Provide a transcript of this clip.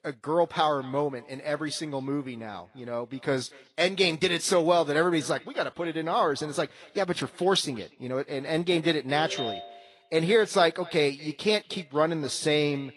a girl power moment in every single movie now. You know, because Endgame did it so well that everybody's like, we got to put it in ours. And it's like, yeah, but you're forcing it, you know. And Endgame did it naturally, and here it's like, okay, you can't keep running the same